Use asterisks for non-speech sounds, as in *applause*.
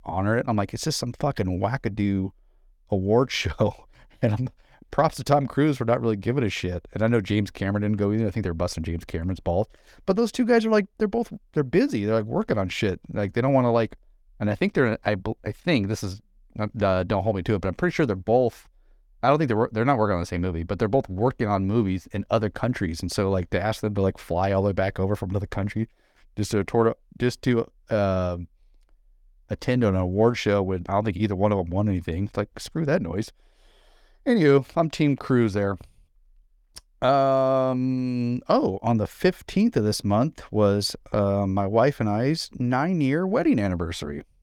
honor it. And I'm like, it's just some fucking wackadoo award show. *laughs* and I'm, props to Tom Cruise for not really giving a shit. And I know James Cameron didn't go either. I think they're busting James Cameron's balls. But those two guys are like, they're both they're busy. They're like working on shit. Like they don't want to like. And I think they're I I think this is uh, don't hold me to it, but I'm pretty sure they're both. I don't think they're they're not working on the same movie, but they're both working on movies in other countries. And so, like, to ask them to like fly all the way back over from another country just to tour, uh, just to uh, attend an award show when I don't think either one of them won anything. It's like screw that noise. Anywho, I'm Team Cruise there. Um. Oh, on the fifteenth of this month was uh, my wife and I's nine year wedding anniversary.